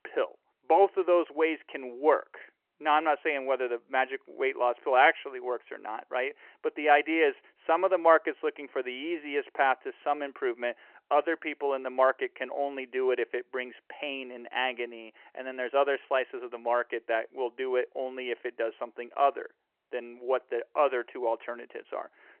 pill. Both of those ways can work. Now, I'm not saying whether the magic weight loss pill actually works or not, right? But the idea is some of the market's looking for the easiest path to some improvement. Other people in the market can only do it if it brings pain and agony. And then there's other slices of the market that will do it only if it does something other than what the other two alternatives are